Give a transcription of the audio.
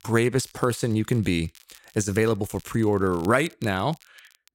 bravest person you can be, is available for pre order right now.